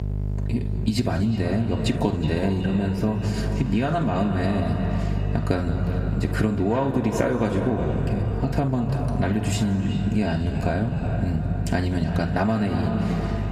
이집 아닌데, 옆집 건데, 이러면서 미안한 마음에 약간 이제 그런 노하우들이 쌓여가지고 이렇게 하트 한번딱 날려주신 게 아닐까요? 음. 아니면 약간 나만의 이